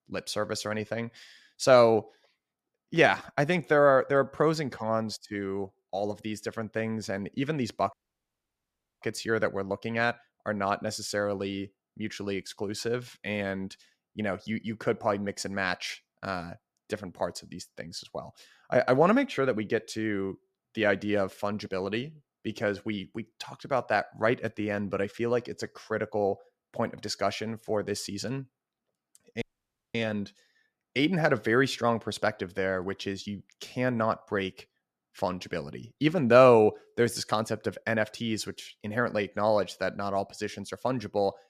lip service or anything so yeah, I think there are there are pros and cons to all of these different things. And even these buckets here that we're looking at are not necessarily mutually exclusive. And, you know, you, you could probably mix and match uh, different parts of these things as well. I, I want to make sure that we get to the idea of fungibility because we we talked about that right at the end, but I feel like it's a critical point of discussion for this season. And Aiden had a very strong perspective there which is you cannot break fungibility. Even though there's this concept of NFTs which inherently acknowledge that not all positions are fungible,